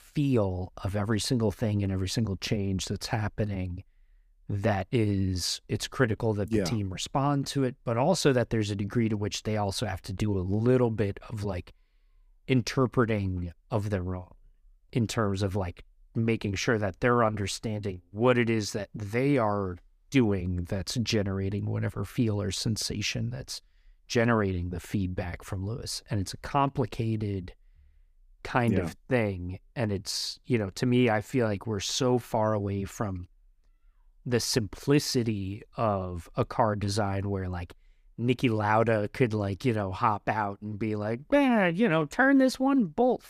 feel of every single thing and every single change that's happening that is, it's critical that the yeah. team respond to it, but also that there's a degree to which they also have to do a little bit of like interpreting of their own in terms of like making sure that they're understanding what it is that they are doing that's generating whatever feel or sensation that's generating the feedback from Lewis. And it's a complicated kind yeah. of thing. And it's, you know, to me, I feel like we're so far away from the simplicity of a car design where like Nikki Lauda could like, you know, hop out and be like, man, you know, turn this one bolt